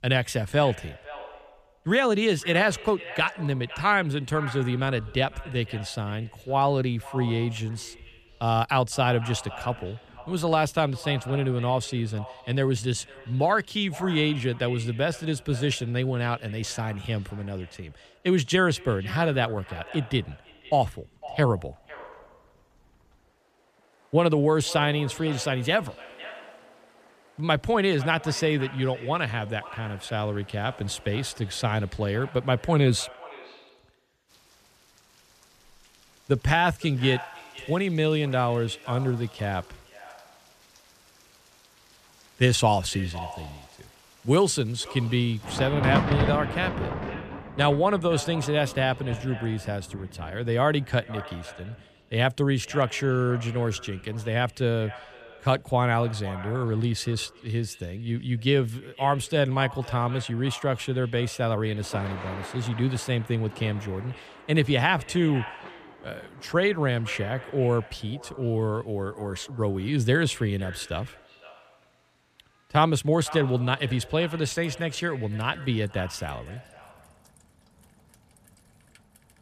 an xfl team the reality is it has quote gotten them at times in terms of the amount of depth they can sign quality free agents uh, outside of just a couple. It was the last time the Saints went into an off season and there was this marquee free agent that was the best at his position. And they went out and they signed him from another team. It was Jarvis Burden. How did that work out? It didn't. Awful. Terrible. One of the worst signings, free agent signings ever. My point is not to say that you don't want to have that kind of salary cap and space to sign a player, but my point is the path can get. $20 million under the cap this offseason if they need to. Wilson's can be $7.5 million cap hit. Now, one of those things that has to happen is Drew Brees has to retire. They already cut Nick Easton. They have to restructure Janoris Jenkins. They have to cut Quan Alexander or release his, his thing. You, you give Armstead and Michael Thomas, you restructure their base salary and assignee bonuses. You do the same thing with Cam Jordan. And if you have to, uh, trade Ramchek or Pete or or or is There is freeing up stuff. Thomas Morstead will not. If he's playing for the States next year, it will not be at that salary.